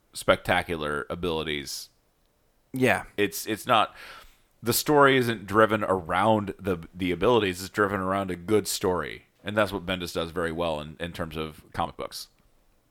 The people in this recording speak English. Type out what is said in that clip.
spectacular abilities. Yeah, it's it's not the story isn't driven around the the abilities. It's driven around a good story, and that's what Bendis does very well in in terms of comic books